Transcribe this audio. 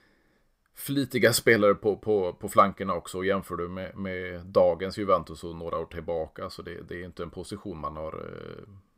flitiga spelare på, på, på flankerna också, och jämför du med, med dagens Juventus och några år tillbaka, så det, det är inte en position man har